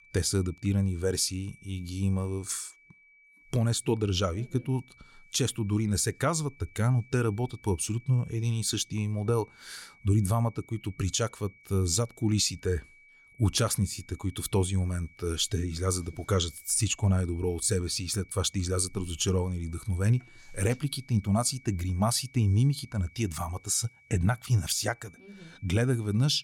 Те са адаптирани версии и ги има в поне 100 държави, като често дори не се казват така, но те работят по абсолютно един и същи модел. Дори двамата, които причакват зад колисите, участниците, които в този момент ще излязат да покажат всичко най-добро от себе си и след това ще излязат разочаровани или вдъхновени. Репликите, интонациите, гримасите и мимиките на тия двамата са еднакви навсякъде. Mm-hmm. Гледах веднъж